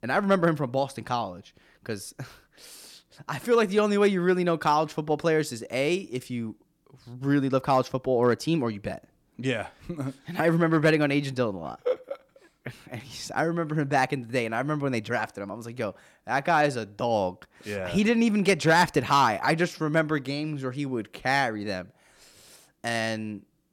and I remember him from Boston College because I feel like the only way you really know college football players is A, if you really love college football or a team or you bet. Yeah. and I remember betting on A.J. Dillon a lot. And he's, I remember him back in the day, and I remember when they drafted him. I was like, "Yo, that guy is a dog." Yeah, he didn't even get drafted high. I just remember games where he would carry them. And